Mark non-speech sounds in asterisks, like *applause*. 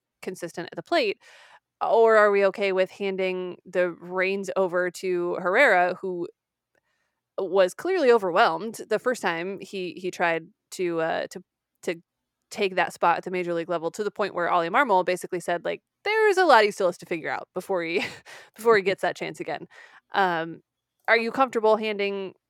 consistent at the plate, or are we okay with handing the reins over to Herrera, who was clearly overwhelmed the first time he he tried to uh, to to take that spot at the major league level to the point where Ollie Marmol basically said like there's a lot he still has to figure out before he *laughs* before he gets that chance again. Um, Are you comfortable handing?